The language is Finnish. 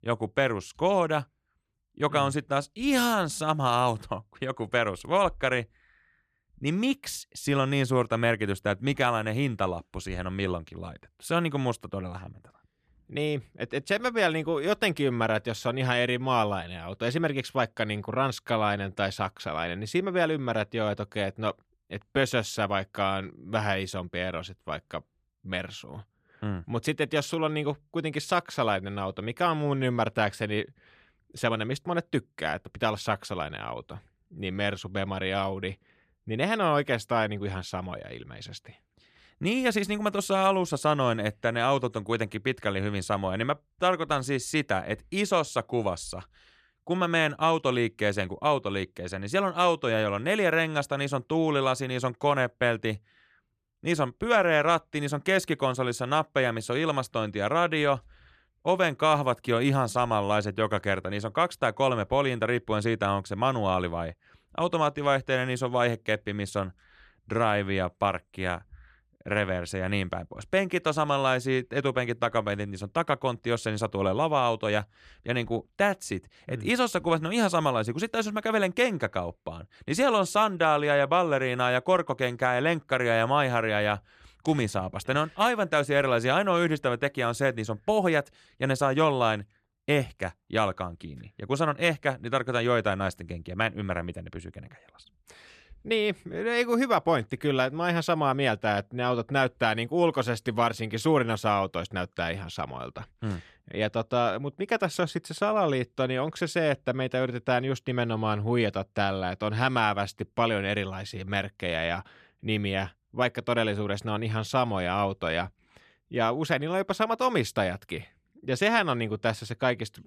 joku perus Skoda, joka on sitten taas ihan sama auto kuin joku perus Volkari. Niin miksi sillä on niin suurta merkitystä, että mikälainen hintalappu siihen on milloinkin laitettu? Se on niinku musta todella hämmentävää. Niin, että et sen mä vielä niinku jotenkin ymmärrät, että jos on ihan eri maalainen auto, esimerkiksi vaikka niinku ranskalainen tai saksalainen, niin siinä mä vielä ymmärrän, että joo, et okei, et no, et pösössä vaikka on vähän isompi ero sit vaikka Mersuun. Hmm. Mutta sitten, että jos sulla on niinku kuitenkin saksalainen auto, mikä on muun ymmärtääkseni sellainen, mistä monet tykkää, että pitää olla saksalainen auto, niin Mersu, BMW, Audi niin nehän on oikeastaan niinku ihan samoja ilmeisesti. Niin ja siis niin kuin mä tuossa alussa sanoin, että ne autot on kuitenkin pitkälle hyvin samoja, niin mä tarkoitan siis sitä, että isossa kuvassa, kun mä meen autoliikkeeseen kuin autoliikkeeseen, niin siellä on autoja, joilla on neljä rengasta, niissä on tuulilasi, niissä on konepelti, niissä on pyöreä ratti, niissä on keskikonsolissa nappeja, missä on ilmastointi ja radio, Oven kahvatkin on ihan samanlaiset joka kerta. Niissä on kaksi tai kolme poljinta, riippuen siitä, onko se manuaali vai automaattivaihteinen. Niissä on vaihekeppi, missä on drive ja parkki reverse ja niin päin pois. Penkit on samanlaisia, etupenkit, takapenkit, niissä on takakontti, jossa ei satuu ole lava-autoja ja niin kuin mm. Isossa kuvassa ne on ihan samanlaisia, kun sitten jos mä kävelen kenkäkauppaan, niin siellä on sandaalia ja balleriinaa ja korkokenkää ja lenkkaria ja maiharia ja kumisaapasta. Ne on aivan täysin erilaisia. Ainoa yhdistävä tekijä on se, että niissä on pohjat ja ne saa jollain ehkä jalkaan kiinni. Ja kun sanon ehkä, niin tarkoitan joitain naisten kenkiä. Mä en ymmärrä, miten ne pysyy kenenkään jalassa. Niin, hyvä pointti kyllä. Mä oon ihan samaa mieltä, että ne autot näyttää niin ulkoisesti varsinkin, suurin osa autoista näyttää ihan samoilta. Hmm. Tota, Mutta mikä tässä on sitten se salaliitto, niin onko se se, että meitä yritetään just nimenomaan huijata tällä, että on hämäävästi paljon erilaisia merkkejä ja nimiä, vaikka todellisuudessa ne on ihan samoja autoja. Ja usein niillä on jopa samat omistajatkin. Ja sehän on niinku tässä se kaikista